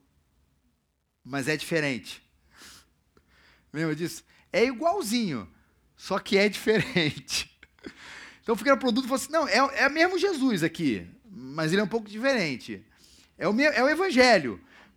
mas é diferente. Meu disso, é igualzinho, só que é diferente. Então eu fiquei o produto, eu falei assim, não, é, é o mesmo Jesus aqui, mas ele é um pouco diferente. É o meu, é o Evangelho,